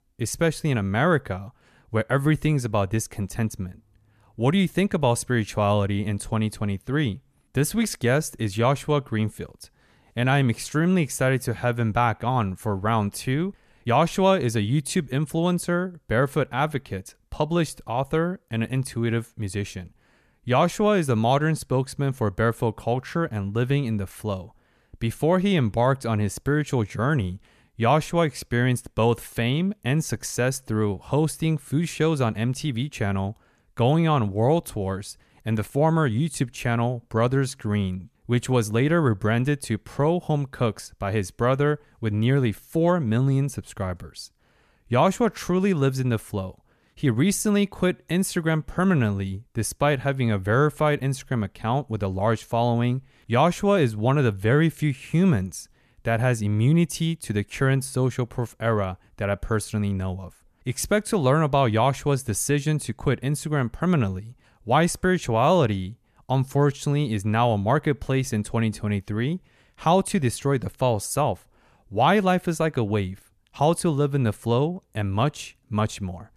especially in America, where everything's about discontentment? What do you think about spirituality in 2023? This week's guest is Joshua Greenfield, and I am extremely excited to have him back on for round two. Yashua is a YouTube influencer, barefoot advocate, published author, and an intuitive musician. Yashua is a modern spokesman for barefoot culture and living in the flow. Before he embarked on his spiritual journey, Yashua experienced both fame and success through hosting food shows on MTV Channel, going on world tours, and the former YouTube channel Brothers Green. Which was later rebranded to Pro Home Cooks by his brother with nearly 4 million subscribers. Yashua truly lives in the flow. He recently quit Instagram permanently despite having a verified Instagram account with a large following. Yashua is one of the very few humans that has immunity to the current social proof era that I personally know of. Expect to learn about Yashua's decision to quit Instagram permanently, why spirituality. Unfortunately is now a marketplace in 2023. How to destroy the false self? Why life is like a wave? How to live in the flow and much, much more.